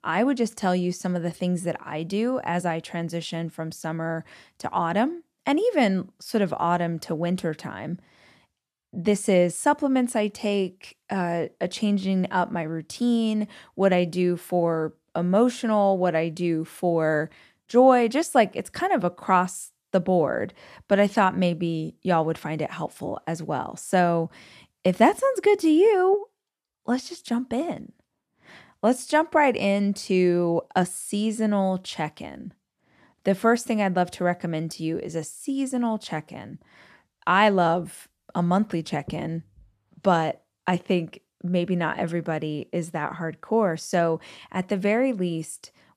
I would just tell you some of the things that I do as I transition from summer to autumn, and even sort of autumn to winter time. This is supplements I take, uh, a changing up my routine, what I do for emotional, what I do for joy. Just like it's kind of across. The board, but I thought maybe y'all would find it helpful as well. So, if that sounds good to you, let's just jump in. Let's jump right into a seasonal check in. The first thing I'd love to recommend to you is a seasonal check in. I love a monthly check in, but I think maybe not everybody is that hardcore. So, at the very least,